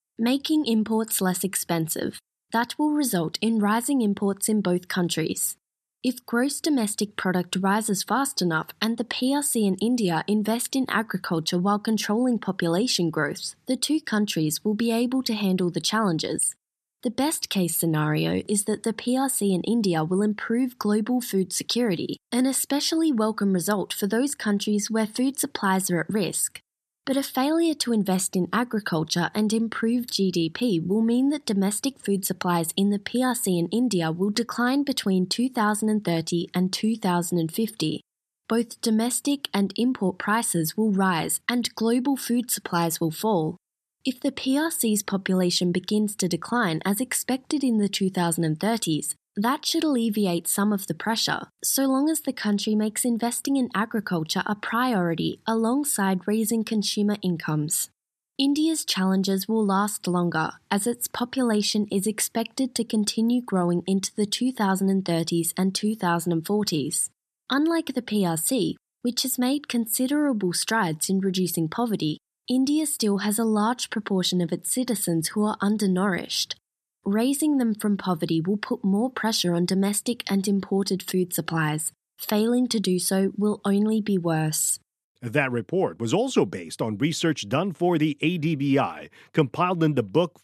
making imports less expensive. That will result in rising imports in both countries. If gross domestic product rises fast enough and the PRC and in India invest in agriculture while controlling population growth, the two countries will be able to handle the challenges. The best case scenario is that the PRC in India will improve global food security, an especially welcome result for those countries where food supplies are at risk. But a failure to invest in agriculture and improve GDP will mean that domestic food supplies in the PRC in India will decline between 2030 and 2050. Both domestic and import prices will rise, and global food supplies will fall. If the PRC's population begins to decline as expected in the 2030s, that should alleviate some of the pressure, so long as the country makes investing in agriculture a priority alongside raising consumer incomes. India's challenges will last longer as its population is expected to continue growing into the 2030s and 2040s. Unlike the PRC, which has made considerable strides in reducing poverty, India still has a large proportion of its citizens who are undernourished. Raising them from poverty will put more pressure on domestic and imported food supplies. Failing to do so will only be worse. That report was also based on research done for the ADBI, compiled in the book